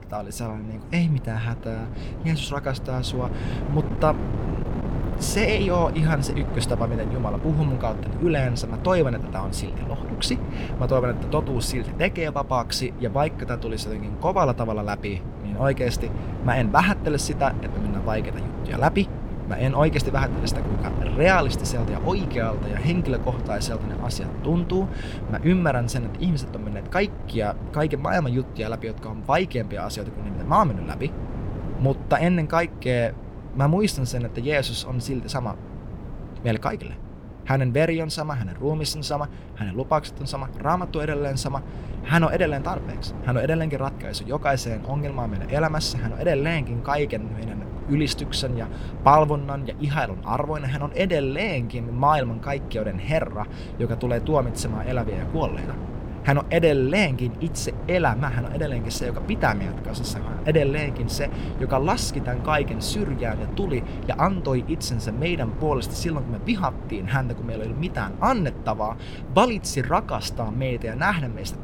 tämä oli sellainen, niin kuin, ei mitään hätää, Jeesus rakastaa sua, mutta... Se ei ole ihan se ykköstapa, miten Jumala puhuu mun kautta, niin yleensä mä toivon, että tämä on silti lohduksi. Mä toivon, että totuus silti tekee vapaaksi, ja vaikka tämä tulisi jotenkin kovalla tavalla läpi, niin oikeasti mä en vähättele sitä, että me mennään vaikeita juttuja läpi, Mä en oikeasti vähättele sitä, kuinka realistiselta ja oikealta ja henkilökohtaiselta ne asiat tuntuu. Mä ymmärrän sen, että ihmiset on menneet kaiken maailman juttuja läpi, jotka on vaikeampia asioita kuin ne, mitä mä oon mennyt läpi. Mutta ennen kaikkea mä muistan sen, että Jeesus on silti sama meille kaikille. Hänen veri on sama, hänen ruumis sama, hänen lupaukset on sama, raamattu on edelleen sama. Hän on edelleen tarpeeksi. Hän on edelleenkin ratkaisu jokaiseen ongelmaan meidän elämässä. Hän on edelleenkin kaiken meidän ylistyksen ja palvonnan ja ihailun arvoinen. Hän on edelleenkin maailman kaikkeuden Herra, joka tulee tuomitsemaan eläviä ja kuolleita. Hän on edelleenkin itse elämä, hän on edelleenkin se, joka pitää meidät kasassa, hän on edelleenkin se, joka laski tämän kaiken syrjään ja tuli ja antoi itsensä meidän puolesta silloin, kun me vihattiin häntä, kun meillä ei ollut mitään annettavaa, valitsi rakastaa meitä ja nähdä meistä